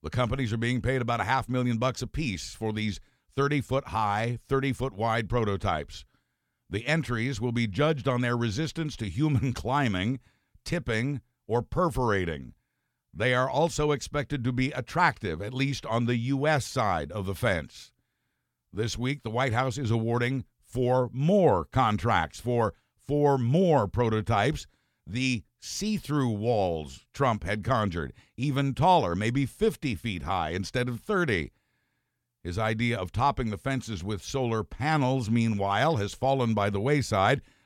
The companies are being paid about a half million bucks apiece for these 30-foot high, 30-foot wide prototypes. The entries will be judged on their resistance to human climbing, tipping, or perforating. They are also expected to be attractive at least on the US side of the fence. This week the White House is awarding For more contracts, for four more prototypes, the see through walls Trump had conjured, even taller, maybe 50 feet high instead of 30. His idea of topping the fences with solar panels, meanwhile, has fallen by the wayside.